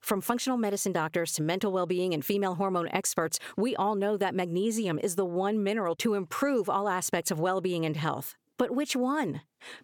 From functional medicine doctors to mental well-being and female hormone experts, we all know that magnesium is the one mineral to improve all aspects of well-being and health. But which one?